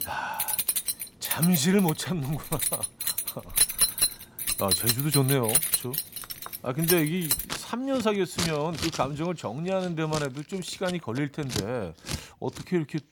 잠시를못참는구나 아, 제주도 좋네요. 그렇죠? 아, 근데 이게 3년 사귀었으면 그 감정을 정리하는 데만 해도 좀 시간이 걸릴 텐데 어떻게 이렇게